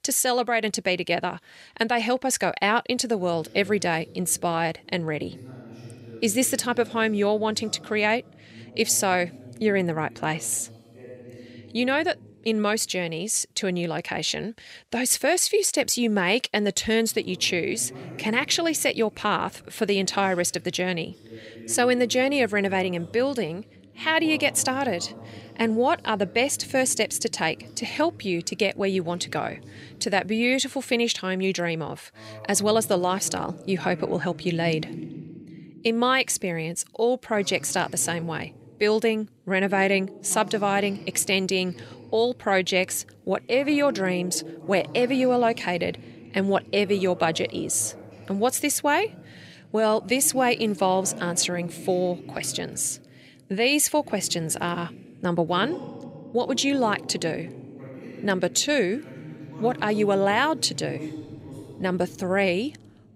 to celebrate and to be together, and they help us go out into the world every day inspired and ready. Is this the type of home you're wanting to create? If so, you're in the right place. You know that in most journeys to a new location, those first few steps you make and the turns that you choose can actually set your path for the entire rest of the journey. So, in the journey of renovating and building, how do you get started? And what are the best first steps to take to help you to get where you want to go to that beautiful finished home you dream of, as well as the lifestyle you hope it will help you lead? In my experience, all projects start the same way building, renovating, subdividing, extending, all projects, whatever your dreams, wherever you are located, and whatever your budget is. And what's this way? Well, this way involves answering four questions. These four questions are number one, what would you like to do? Number two, what are you allowed to do? Number three,